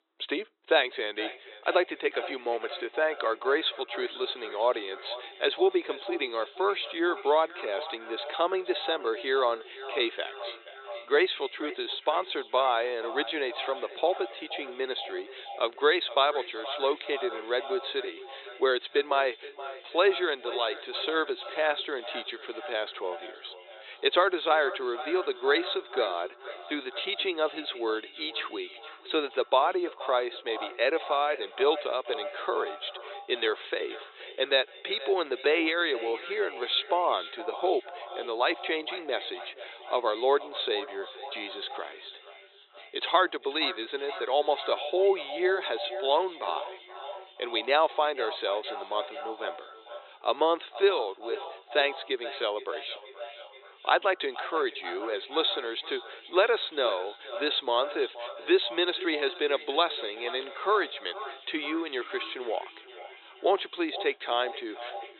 Steve? Thanks, Andy. I'd like to take a few moments to thank our Graceful Truth listening audience as we'll be completing our first year of broadcasting this coming December here on KFAX. Graceful Truth is sponsored by and originates from the pulpit teaching ministry of Grace Bible Church, located in Redwood City, where it's been my pleasure and delight to serve as pastor and teacher for the past 12 years. It's our desire to reveal the grace of God. Through the teaching of His Word each week, so that the body of Christ may be edified and built up and encouraged in their faith, and that people in the Bay Area will hear and respond to the hope and the life changing message of our Lord and Savior, Jesus Christ. It's hard to believe, isn't it, that almost a whole year has flown by and we now find ourselves in the month of November, a month filled with Thanksgiving celebration. I'd like to encourage you as listeners to let us know this month if this ministry has been a blessing and encouragement to you in your Christian walk. Won't you please take time to